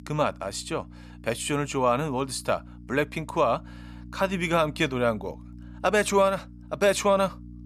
그맛 아시죠? 배추전을 좋아하는 월드스타 블랙핑크와 카디비가 함께 노래한 곡 아베 좋아나. 배추 하나.